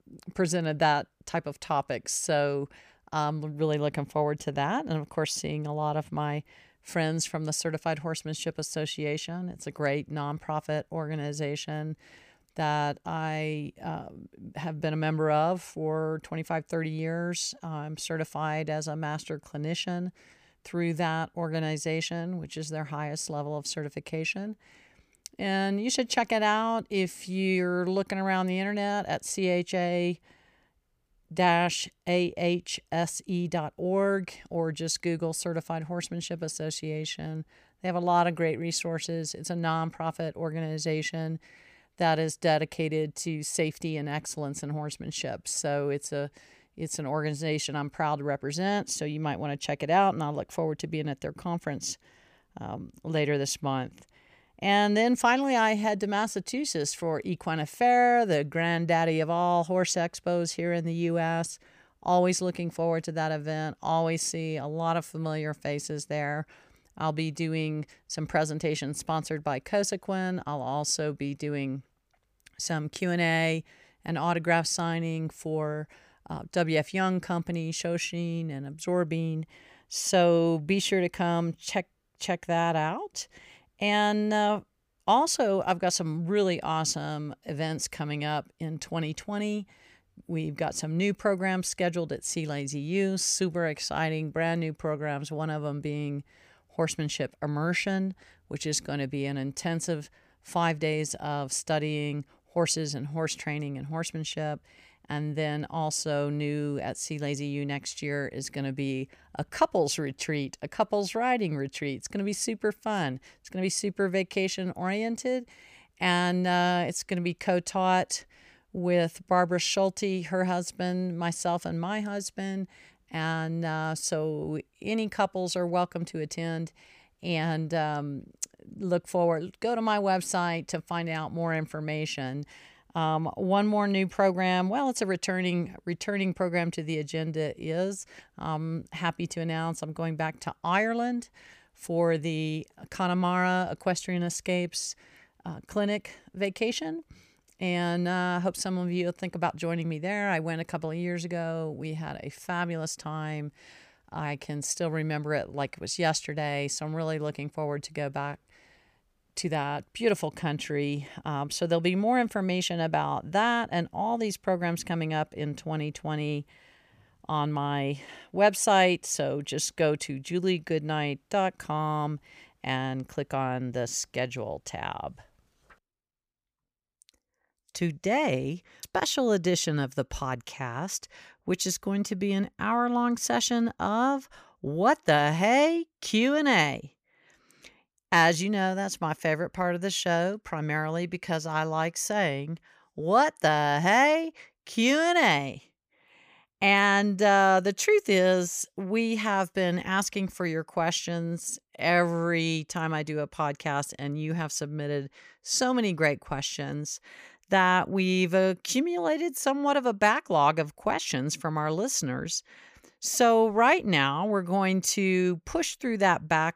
presented that type of topic. So I'm really looking forward to that, and of course, seeing a lot of my friends from the Certified Horsemanship Association. It's a great nonprofit organization that I uh, have been a member of for 25-30 years. Uh, I'm certified as a master clinician through that organization, which is their highest level of certification. And you should check it out if you're looking around the internet at CHA-ahse.org or just Google Certified Horsemanship Association. They have a lot of great resources. It's a nonprofit organization. That is dedicated to safety and excellence in horsemanship. So it's a it's an organization I'm proud to represent. So you might want to check it out, and I look forward to being at their conference um, later this month. And then finally, I head to Massachusetts for Equine Affair, the granddaddy of all horse expos here in the U.S. Always looking forward to that event. Always see a lot of familiar faces there. I'll be doing some presentations sponsored by cosequin. I'll also be doing some Q&A and autograph signing for uh, W.F. Young Company, Shoshin, and Absorbine. So be sure to come check check that out. And uh, also, I've got some really awesome events coming up in 2020. We've got some new programs scheduled at CLazy U. Super exciting, brand new programs, one of them being... Horsemanship immersion, which is going to be an intensive five days of studying horses and horse training and horsemanship. And then also, new at Sea Lazy U next year is going to be a couples retreat, a couples riding retreat. It's going to be super fun. It's going to be super vacation oriented. And uh, it's going to be co taught with Barbara Schulte, her husband, myself, and my husband. And uh, so, any couples are welcome to attend and um, look forward. Go to my website to find out more information. Um, one more new program, well, it's a returning, returning program to the agenda. I'm um, happy to announce I'm going back to Ireland for the Connemara Equestrian Escapes uh, Clinic vacation and i uh, hope some of you think about joining me there i went a couple of years ago we had a fabulous time i can still remember it like it was yesterday so i'm really looking forward to go back to that beautiful country um, so there'll be more information about that and all these programs coming up in 2020 on my website so just go to juliegoodnight.com and click on the schedule tab today, special edition of the podcast, which is going to be an hour-long session of what the hey q&a. as you know, that's my favorite part of the show, primarily because i like saying what the hey q&a. and uh, the truth is, we have been asking for your questions every time i do a podcast, and you have submitted so many great questions. That we've accumulated somewhat of a backlog of questions from our listeners. So, right now, we're going to push through that